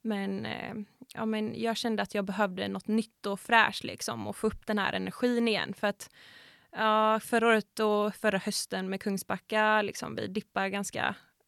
men, eh, ja, men jag kände att jag behövde något nytt och fräscht liksom, och få upp den här energin igen. För att, ja, förra, året då, förra hösten med Kungsbacka, liksom, vi dippade ganska